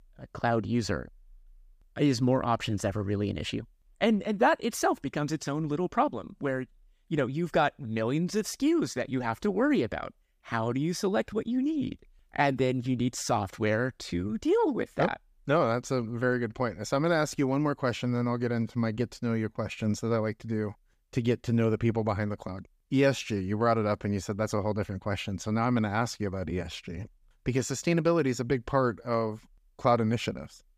a cloud user, is more options ever really an issue? And, and that itself becomes its own little problem, where, you know, you've got millions of SKUs that you have to worry about. How do you select what you need? And then you need software to deal with that. Yep. No, that's a very good point. So I'm going to ask you one more question, then I'll get into my get to know your questions that I like to do to get to know the people behind the cloud. ESG, you brought it up, and you said that's a whole different question. So now I'm going to ask you about ESG because sustainability is a big part of cloud initiatives,